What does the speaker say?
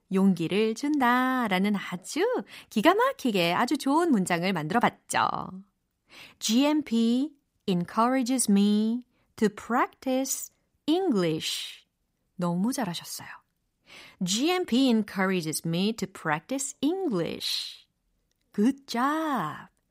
용기를 준다라는 아주 기가 막히게 아주 좋은 문장을 만들어 봤죠. GMP encourages me to practice English. 너무 잘하셨어요. GMP encourages me to practice English. Good job.